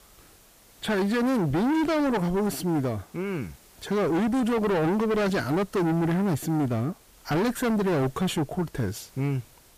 자, 이제는 민주당으로 가보겠습니다. 음. 제가 의도적으로 언급을 하지 않았던 인물이 하나 있습니다. 알렉산드레오카시오 콜테스.